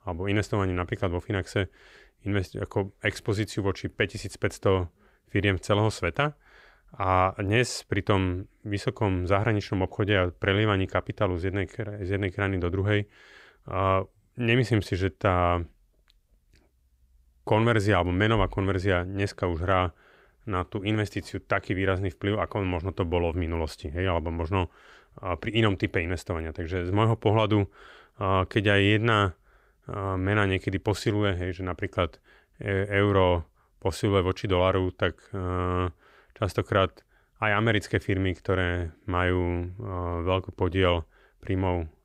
alebo investovanie napríklad vo Finaxe investi- ako expozíciu voči 5500 firiem celého sveta a dnes pri tom vysokom zahraničnom obchode a prelievaní kapitálu z jednej, k- jednej krajiny do druhej uh, nemyslím si, že tá konverzia alebo menová konverzia dneska už hrá na tú investíciu taký výrazný vplyv, ako možno to bolo v minulosti hej? alebo možno uh, pri inom type investovania. Takže z môjho pohľadu uh, keď aj jedna mena niekedy posiluje, hej, že napríklad euro posiluje voči dolaru, tak častokrát aj americké firmy, ktoré majú veľký podiel príjmov